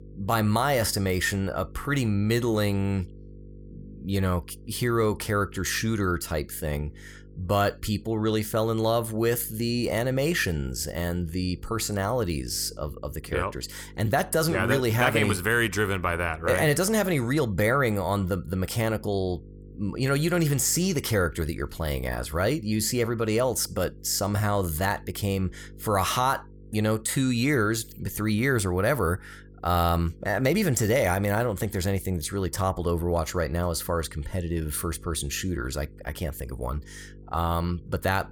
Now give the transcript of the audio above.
by my estimation, a pretty middling, you know, hero, character shooter type thing. But people really fell in love with the animations and the personalities of, of the characters. Yep. And that doesn't yeah, really that, have- That any, game was very driven by that, right? And it doesn't have any real bearing on the the mechanical you know, you don't even see the character that you're playing as, right? You see everybody else, but somehow that became for a hot, you know, two years, three years or whatever. Um, maybe even today. I mean, I don't think there's anything that's really toppled Overwatch right now as far as competitive first-person shooters. I I can't think of one. Um, but that